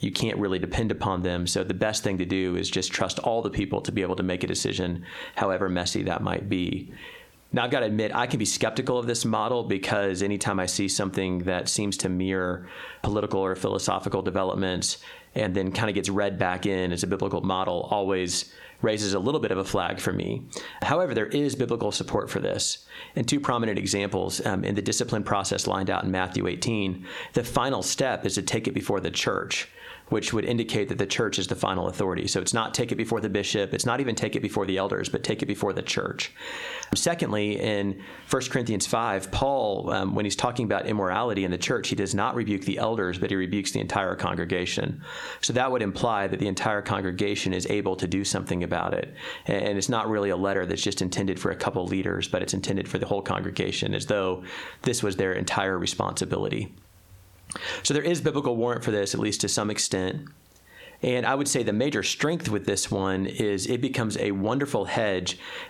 you can't really depend upon them. So the best thing to do is just trust all the people to be able to make a decision, however messy that might be. Now I've got to admit, I can be skeptical of this model because anytime I see something that seems to mirror political or philosophical developments and then kind of gets read back in as a biblical model, always raises a little bit of a flag for me. However, there is biblical support for this. And two prominent examples um, in the discipline process lined out in Matthew 18, the final step is to take it before the church, which would indicate that the church is the final authority. So it's not take it before the bishop, it's not even take it before the elders, but take it before the church. Secondly, in 1 Corinthians 5, Paul, um, when he's talking about immorality in the church, he does not rebuke the elders, but he rebukes the entire congregation. So that would imply that the entire congregation is able to do something about it. And it's not really a letter that's just intended for a couple leaders, but it's intended for the whole congregation as though this was their entire responsibility. So there is biblical warrant for this, at least to some extent. And I would say the major strength with this one is it becomes a wonderful hedge